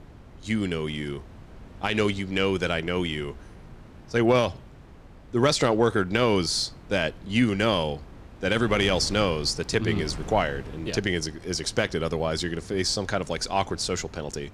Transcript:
you know, you, I know, you know that I know you say, like, well, the restaurant worker knows that, you know, that everybody else knows that tipping mm. is required and yeah. tipping is, is expected. Otherwise you're going to face some kind of like awkward social penalty